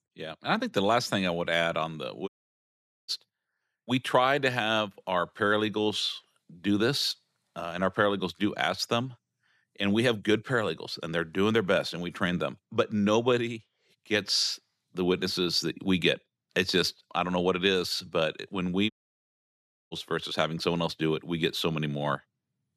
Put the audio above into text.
Yeah. And I think the last thing I would add on the witnesses just we try to have our paralegals do this, uh, and our paralegals do ask them. And we have good paralegals, and they're doing their best, and we train them, but nobody gets the witnesses that we get. It's just, I don't know what it is, but when we ourselves versus having someone else do it, we get so many more